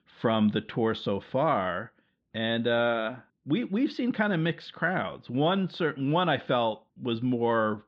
from the tour so far, and uh, we we've seen kind of mixed crowds. One certain one I felt was more